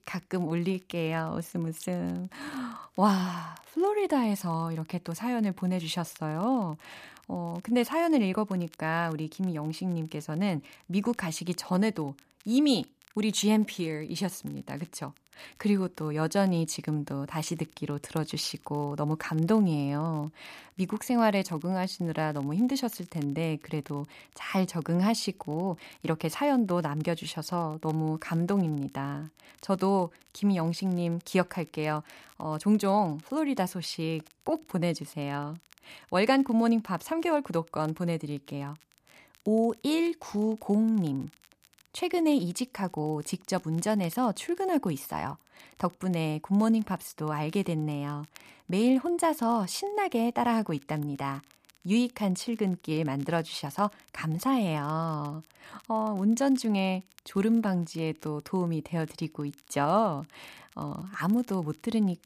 가끔 올릴게요. 웃음 웃음. 와, 플로리다에서 이렇게 또 사연을 보내주셨어요. 어, 근데 사연을 읽어보니까 우리 김영식님께서는 미국 가시기 전에도 이미 우리 GMP이셨습니다. 그쵸? 그리고 또 여전히 지금도 다시 듣기로 들어주시고 너무 감동이에요. 미국 생활에 적응하시느라 너무 힘드셨을 텐데 그래도 잘 적응하시고 이렇게 사연도 남겨주셔서 너무 감동입니다. 저도 김영식님 기억할게요. 어, 종종 플로리다 소식 꼭 보내주세요. 월간 굿모닝 팝 3개월 구독권 보내드릴게요. 5190님. 최근에 이직하고 직접 운전해서 출근하고 있어요. 덕분에 굿모닝 팝스도 알게 됐네요. 매일 혼자서 신나게 따라하고 있답니다. 유익한 출근길 만들어주셔서 감사해요. 어, 운전 중에 졸음 방지에도 도움이 되어드리고 있죠. 어, 아무도 못